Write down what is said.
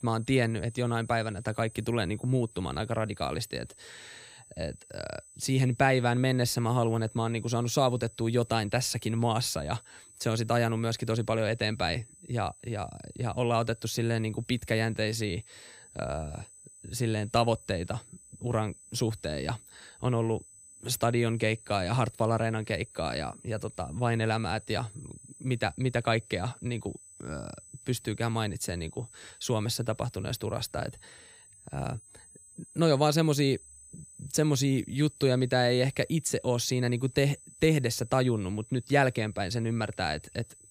mä oon tiennyt, että jonain päivänä tämä kaikki tulee niin kuin muuttumaan aika radikaalisti, että et, äh, siihen päivään mennessä mä haluan, että mä oon niinku, saanut saavutettua jotain tässäkin maassa ja se on sit ajanut myöskin tosi paljon eteenpäin ja, ja, ja ollaan otettu silleen niinku pitkäjänteisiä äh, silleen tavoitteita uran suhteen ja on ollut stadion keikkaa ja Hartwall Areenan keikkaa ja, ja tota, vain elämäät ja mitä, mitä kaikkea niinku, äh, pystyykään mainitsemaan niinku Suomessa tapahtuneesta urasta. Et, äh, no joo, vaan semmosia Semmoisia juttuja, mitä ei ehkä itse ole siinä tehdessä tajunnut, mutta nyt jälkeenpäin sen ymmärtää. Että